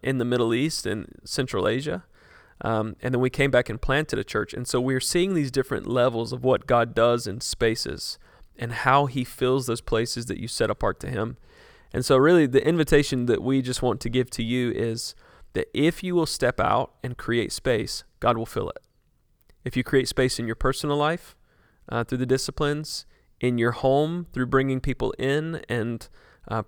uh, in the Middle East and Central Asia. Um, and then we came back and planted a church. And so we're seeing these different levels of what God does in spaces and how he fills those places that you set apart to him. And so, really, the invitation that we just want to give to you is that if you will step out and create space, God will fill it. If you create space in your personal life uh, through the disciplines, in your home through bringing people in and uh,